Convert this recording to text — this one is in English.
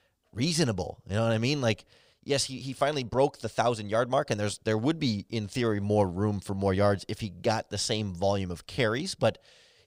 reasonable you know what I mean like yes he, he finally broke the thousand yard mark and there's there would be in theory more room for more yards if he got the same volume of carries but